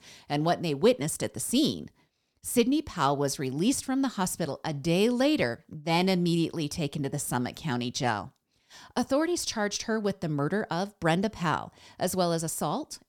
and what they witnessed at the scene, Sydney Powell was released from the hospital a day later, then immediately taken to the Summit County Jail. Authorities charged her with the murder of Brenda Powell, as well as assault